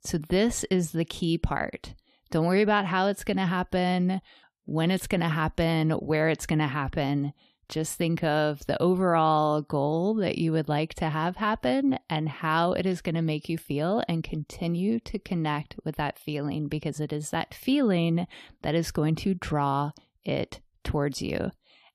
So, this is the key part. Don't worry about how it's gonna happen, when it's gonna happen, where it's gonna happen. Just think of the overall goal that you would like to have happen and how it is gonna make you feel, and continue to connect with that feeling because it is that feeling that is going to draw it towards you.